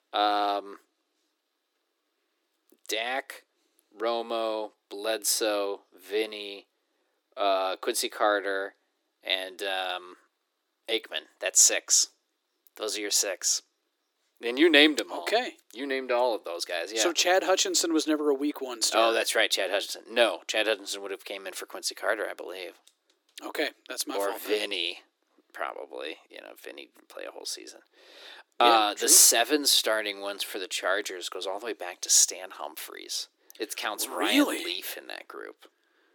is. There it is. All right, um, Dak, Romo, Bledsoe, Vinny, uh, Quincy Carter, and um Aikman. That's six. Those are your six. And you named them all. Okay, you named all of those guys. Yeah. So Chad Hutchinson was never a weak one star. Oh, that's right. Chad Hutchinson. No, Chad Hutchinson would have came in for Quincy Carter, I believe okay that's my or fault, vinny man. probably you know vinny play a whole season yeah, uh, the seven starting ones for the chargers goes all the way back to stan humphreys it counts really? Ryan leaf in that group